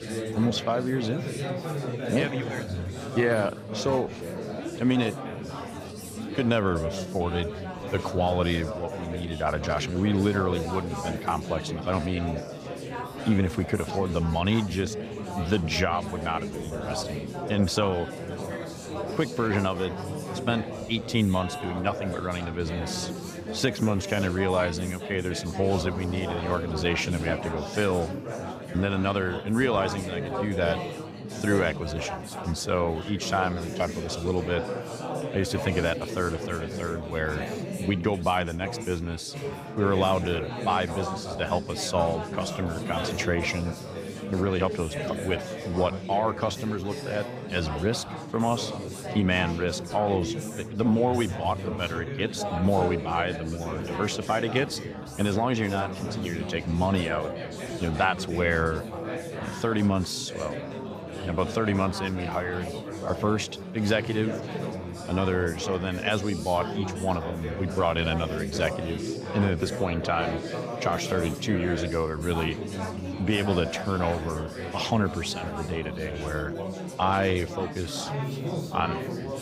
almost five years in. Really? Yeah, but you hired somebody else. Yeah, so I mean it. Could never have afforded the quality of what we needed out of Josh. I mean, we literally wouldn't have been complex enough. I don't mean even if we could afford the money, just the job would not have been interesting. And so, quick version of it, spent 18 months doing nothing but running the business, six months kind of realizing, okay, there's some holes that we need in the organization that we have to go fill. And then another, and realizing that I could do that through acquisitions. And so, each time, and we've talked about this a little bit. I used to think of that a third, a third, a third, where we'd go buy the next business. We were allowed to buy businesses to help us solve customer concentration. It really helped us with what our customers looked at as risk from us, key man risk, all those. The more we bought, the better it gets. The more we buy, the more diversified it gets. And as long as you're not continuing to take money out, you know that's where. You know, thirty months. Well, about thirty months in, we hired our first executive. Another so then as we bought each one of them, we brought in another executive. And then at this point in time, Josh started two years ago to really be able to turn over hundred percent of the day to day where I focus on